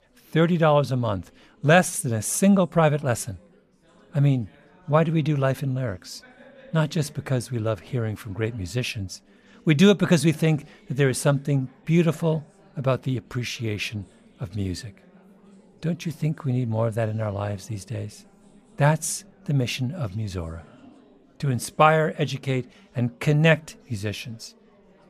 $30 a month, less than a single private lesson. I mean, why do we do life in lyrics? Not just because we love hearing from great musicians. We do it because we think that there is something beautiful about the appreciation of music. Don't you think we need more of that in our lives these days? That's the mission of Musora to inspire, educate, and connect musicians.